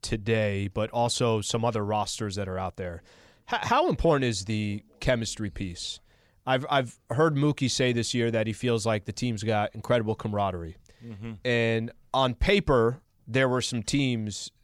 today, but also some other rosters that are out there. How important is the chemistry piece? I've I've heard Mookie say this year that he feels like the team's got incredible camaraderie, mm-hmm. and on paper there were some teams